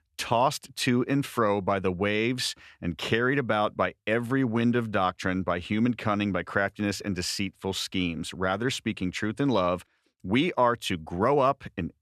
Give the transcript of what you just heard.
tossed to and fro by the waves and carried about by every wind of doctrine, by human cunning, by craftiness and deceitful schemes. Rather speaking truth and love, we are to grow up in